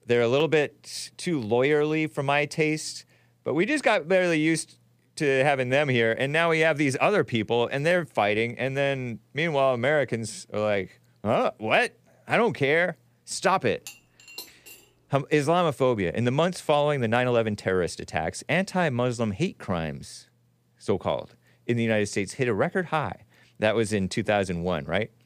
they're a little bit too lawyerly for my taste but we just got barely used to having them here and now we have these other people and they're fighting and then meanwhile Americans are like oh, what i don't care stop it islamophobia in the months following the 9/11 terrorist attacks anti-muslim hate crimes so called in the united states hit a record high that was in 2001 right